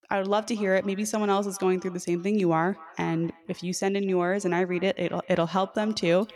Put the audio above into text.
I would love to hear it. Maybe someone else is going through the same thing you are. And if you send in yours and I read it, it'll, it'll help them too.